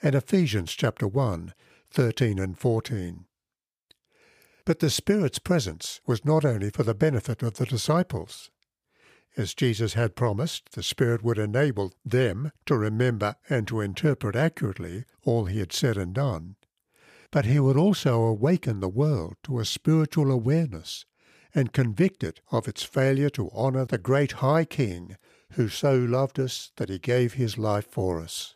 and ephesians chapter 1 13 and 14 but the spirit's presence was not only for the benefit of the disciples as jesus had promised the spirit would enable them to remember and to interpret accurately all he had said and done but he would also awaken the world to a spiritual awareness and convict it of its failure to honor the great high king who so loved us that he gave his life for us